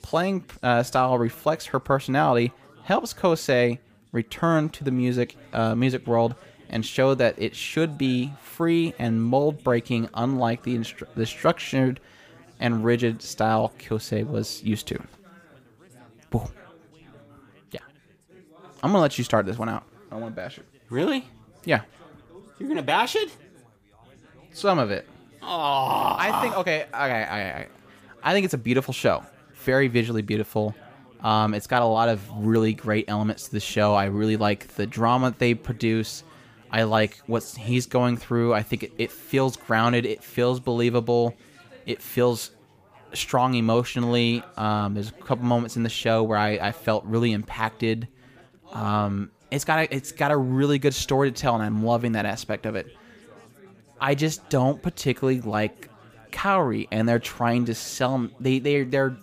playing uh, style reflects her personality, helps Kosei return to the music uh, music world and show that it should be free and mold-breaking, unlike the, instru- the structured and rigid style Kosei was used to. Boom. Yeah. I'm going to let you start this one out. I don't want to bash it. Really? Yeah. You're going to bash it? Some of it. Oh. I think, okay, okay, okay, okay. I think it's a beautiful show. Very visually beautiful. Um, it's got a lot of really great elements to the show. I really like the drama that they produce. I like what he's going through. I think it, it feels grounded. It feels believable. It feels strong emotionally. Um, there's a couple moments in the show where I, I felt really impacted. Um, it's got a, it's got a really good story to tell, and I'm loving that aspect of it. I just don't particularly like Cowrie, and they're trying to sell. Them. They they they're